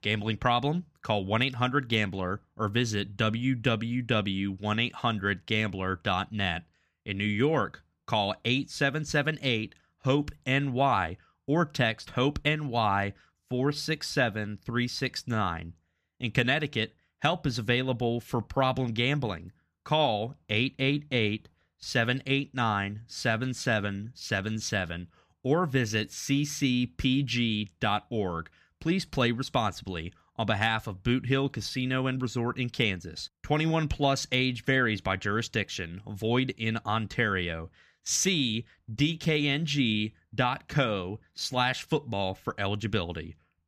Gambling problem? Call 1 800 Gambler or visit www.1800Gambler.net. In New York, call 8778 HOPE NY or text HOPE NY 467 369. In Connecticut, help is available for problem gambling. Call 888 789 7777 or visit ccpg.org please play responsibly on behalf of boot hill casino and resort in kansas 21 plus age varies by jurisdiction void in ontario See co slash football for eligibility